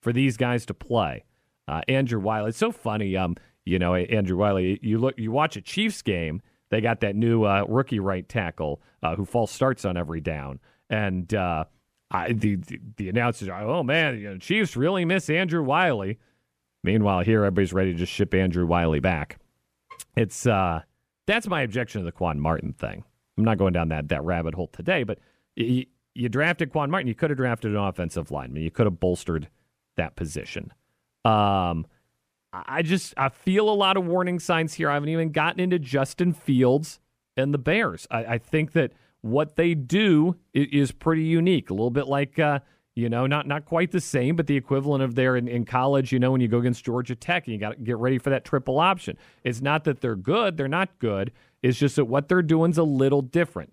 for these guys to play. Uh, Andrew Wiley, it's so funny. Um, you know, Andrew Wiley, you look, you watch a Chiefs game. They got that new uh, rookie right tackle uh, who falls starts on every down, and uh, I, the the announcers are, oh man, the you know, Chiefs really miss Andrew Wiley. Meanwhile, here, everybody's ready to just ship Andrew Wiley back. It's, uh, that's my objection to the Quan Martin thing. I'm not going down that that rabbit hole today, but you, you drafted Quan Martin. You could have drafted an offensive lineman. I you could have bolstered that position. Um, I just, I feel a lot of warning signs here. I haven't even gotten into Justin Fields and the Bears. I, I think that what they do is pretty unique, a little bit like, uh, you know, not not quite the same, but the equivalent of there in in college. You know, when you go against Georgia Tech and you got to get ready for that triple option. It's not that they're good; they're not good. It's just that what they're doing is a little different,